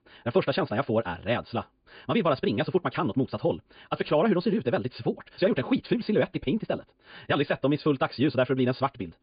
Den första känslan jag får är rädsla. Man vill bara springa så fort man kan åt motsatt håll. Att förklara hur de ser ut är väldigt svårt, så jag har gjort en skitful silhuett i Paint istället. Jag har aldrig sett dem i fullt axljus och därför blir det en svart bild.